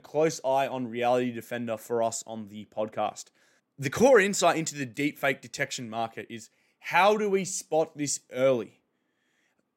close eye on Reality Defender for us on the podcast. The core insight into the deep fake detection market is how do we spot this early?